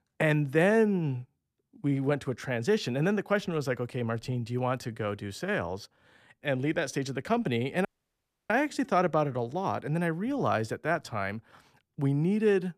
and then we went to a transition and then the question was like okay Martin, do you want to go do sales and lead that stage of the company and i actually thought about it a lot and then i realized at that time we needed